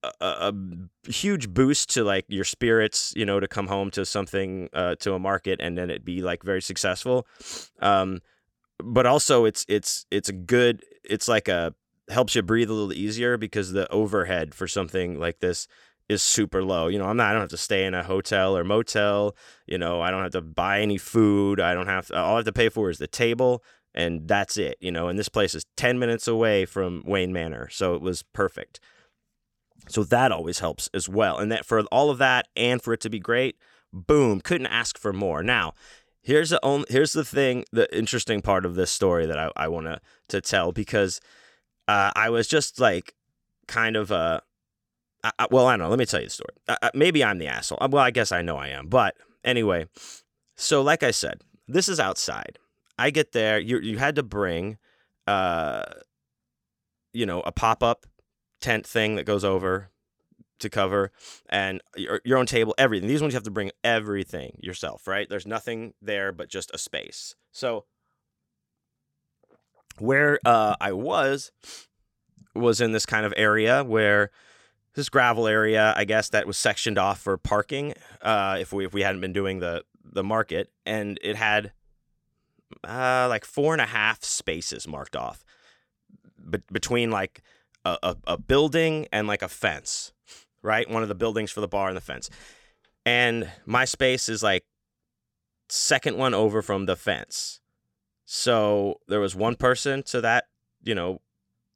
a, a huge boost to like your spirits you know to come home to something uh to a market and then it'd be like very successful um but also it's it's it's a good it's like a helps you breathe a little easier because the overhead for something like this is super low. You know, I'm not I don't have to stay in a hotel or motel, you know, I don't have to buy any food. I don't have all I have to pay for is the table and that's it, you know. And this place is 10 minutes away from Wayne Manor, so it was perfect. So that always helps as well. And that for all of that and for it to be great, boom, couldn't ask for more. Now, Here's the, only, here's the thing the interesting part of this story that I, I wanna to tell because uh, I was just like kind of uh well, I don't know let me tell you the story. Uh, maybe I'm the asshole. well, I guess I know I am, but anyway, so like I said, this is outside. I get there you you had to bring uh you know a pop-up tent thing that goes over. To cover and your, your own table, everything. These ones you have to bring everything yourself, right? There's nothing there but just a space. So where uh, I was was in this kind of area where this gravel area, I guess, that was sectioned off for parking. Uh, if we if we hadn't been doing the the market, and it had uh, like four and a half spaces marked off, but between like a, a, a building and like a fence right one of the buildings for the bar and the fence and my space is like second one over from the fence so there was one person to that you know